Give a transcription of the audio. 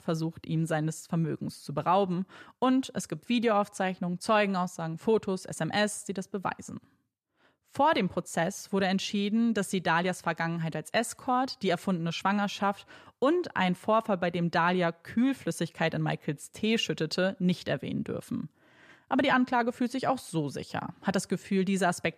versucht, ihm seines Vermögens zu berauben. Und es gibt Videoaufzeichnungen, Zeugenaussagen, Fotos, SMS, die das beweisen. Vor dem Prozess wurde entschieden, dass sie Dalias Vergangenheit als Escort, die erfundene Schwangerschaft und ein Vorfall, bei dem Dahlia Kühlflüssigkeit in Michaels Tee schüttete, nicht erwähnen dürfen. Aber die Anklage fühlt sich auch so sicher, hat das Gefühl, diese